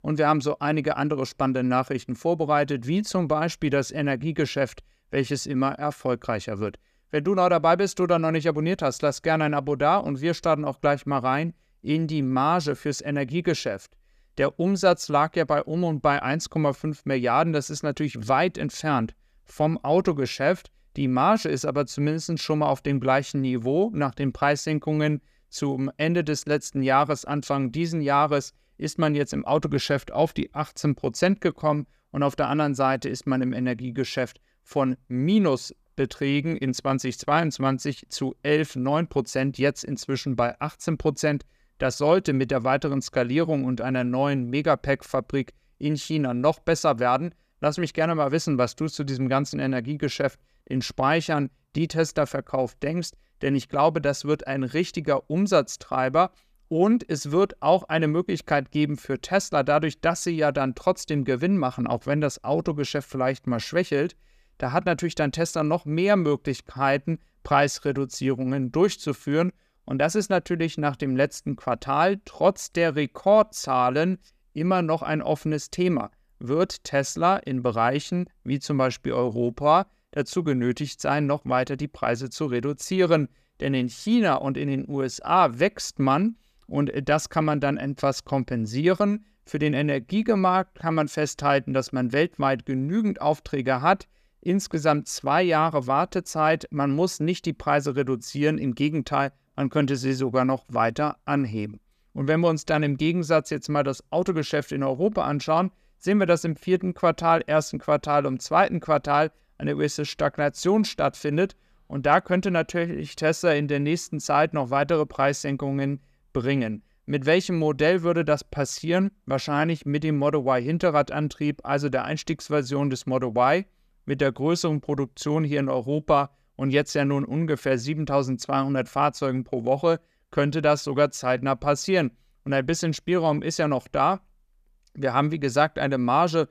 und wir haben so einige andere spannende Nachrichten vorbereitet, wie zum Beispiel das Energiegeschäft, welches immer erfolgreicher wird. Wenn du noch dabei bist, du noch nicht abonniert hast, lass gerne ein Abo da und wir starten auch gleich mal rein in die Marge fürs Energiegeschäft. Der Umsatz lag ja bei um und bei 1,5 Milliarden, das ist natürlich weit entfernt vom Autogeschäft. Die Marge ist aber zumindest schon mal auf dem gleichen Niveau. Nach den Preissenkungen zum Ende des letzten Jahres, Anfang diesen Jahres, ist man jetzt im Autogeschäft auf die 18% gekommen und auf der anderen Seite ist man im Energiegeschäft von minus Beträgen in 2022 zu 11,9 Prozent jetzt inzwischen bei 18 Prozent. Das sollte mit der weiteren Skalierung und einer neuen Megapack-Fabrik in China noch besser werden. Lass mich gerne mal wissen, was du zu diesem ganzen Energiegeschäft in Speichern, die Tesla verkauft, denkst. Denn ich glaube, das wird ein richtiger Umsatztreiber und es wird auch eine Möglichkeit geben für Tesla, dadurch, dass sie ja dann trotzdem Gewinn machen, auch wenn das Autogeschäft vielleicht mal schwächelt. Da hat natürlich dann Tesla noch mehr Möglichkeiten, Preisreduzierungen durchzuführen. Und das ist natürlich nach dem letzten Quartal trotz der Rekordzahlen immer noch ein offenes Thema. Wird Tesla in Bereichen wie zum Beispiel Europa dazu genötigt sein, noch weiter die Preise zu reduzieren? Denn in China und in den USA wächst man und das kann man dann etwas kompensieren. Für den Energiemarkt kann man festhalten, dass man weltweit genügend Aufträge hat, Insgesamt zwei Jahre Wartezeit. Man muss nicht die Preise reduzieren. Im Gegenteil, man könnte sie sogar noch weiter anheben. Und wenn wir uns dann im Gegensatz jetzt mal das Autogeschäft in Europa anschauen, sehen wir, dass im vierten Quartal, ersten Quartal und zweiten Quartal eine gewisse Stagnation stattfindet. Und da könnte natürlich Tesla in der nächsten Zeit noch weitere Preissenkungen bringen. Mit welchem Modell würde das passieren? Wahrscheinlich mit dem Model Y Hinterradantrieb, also der Einstiegsversion des Model Y. Mit der größeren Produktion hier in Europa und jetzt ja nun ungefähr 7200 Fahrzeugen pro Woche, könnte das sogar zeitnah passieren. Und ein bisschen Spielraum ist ja noch da. Wir haben, wie gesagt, eine Marge